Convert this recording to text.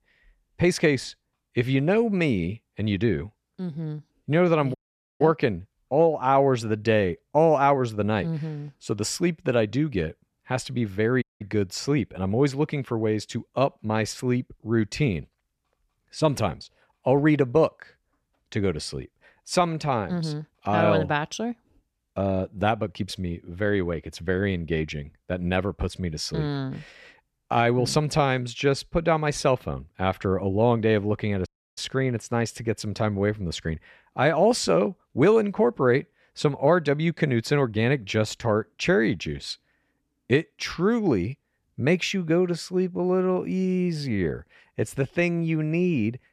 Pace case, if you know me and you do, mm-hmm. you know that I'm mm-hmm. working all hours of the day, all hours of the night. Mm-hmm. So the sleep that I do get has to be very good sleep. And I'm always looking for ways to up my sleep routine. Sometimes I'll read a book to go to sleep. Sometimes I mm-hmm. want a bachelor. Uh, that book keeps me very awake. It's very engaging. That never puts me to sleep. Mm. I will sometimes just put down my cell phone after a long day of looking at a screen. It's nice to get some time away from the screen. I also will incorporate some R.W. Knutson Organic Just Tart Cherry Juice. It truly makes you go to sleep a little easier. It's the thing you need.